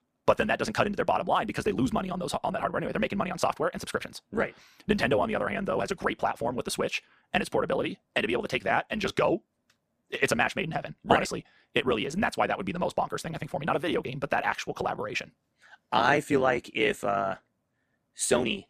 but then that doesn't cut into their bottom line because they lose money on those on that hardware anyway. they're making money on software and subscriptions. right. nintendo on the other hand though has a great platform with the switch and its portability and to be able to take that and just go it's a match made in heaven. Right. honestly. It really is. And that's why that would be the most bonkers thing, I think, for me. Not a video game, but that actual collaboration. I feel like if uh, Sony